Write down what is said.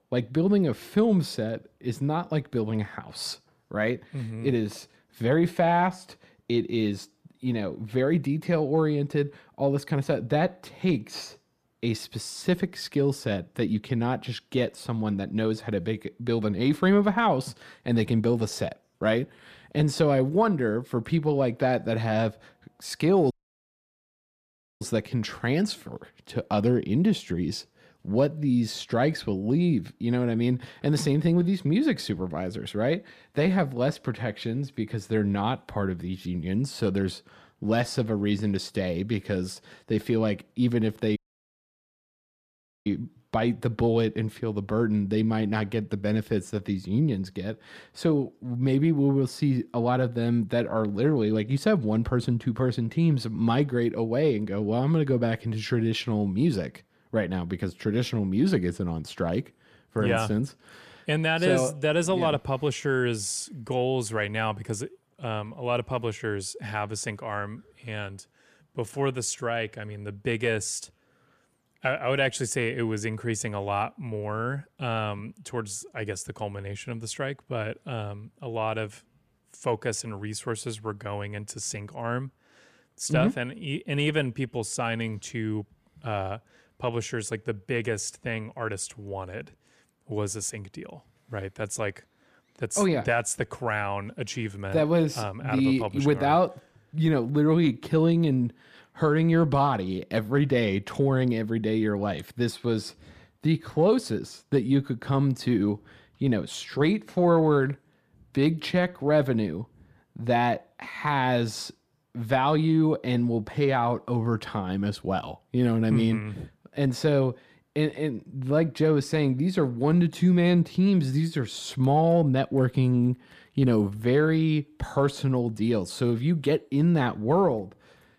like building a film set is not like building a house right mm-hmm. it is very fast it is you know, very detail oriented, all this kind of stuff. That takes a specific skill set that you cannot just get someone that knows how to bake, build an A frame of a house and they can build a set, right? And so I wonder for people like that that have skills that can transfer to other industries, what these strikes will leave, you know what I mean? And the same thing with these music supervisors, right? They have less protections because they're not part of these unions. So there's, less of a reason to stay because they feel like even if they bite the bullet and feel the burden they might not get the benefits that these unions get so maybe we will see a lot of them that are literally like you said one person two person teams migrate away and go well i'm going to go back into traditional music right now because traditional music isn't on strike for yeah. instance and that so, is that is a yeah. lot of publishers goals right now because um, a lot of publishers have a sync arm and before the strike i mean the biggest I, I would actually say it was increasing a lot more um, towards i guess the culmination of the strike but um, a lot of focus and resources were going into sync arm stuff mm-hmm. and and even people signing to uh, publishers like the biggest thing artists wanted was a sync deal right that's like that's oh, yeah that's the crown achievement that was um, out the, of a publisher without arm you know literally killing and hurting your body every day touring every day of your life this was the closest that you could come to you know straightforward big check revenue that has value and will pay out over time as well you know what i mean mm-hmm. and so and, and like Joe was saying, these are one to two man teams. These are small networking, you know, very personal deals. So if you get in that world,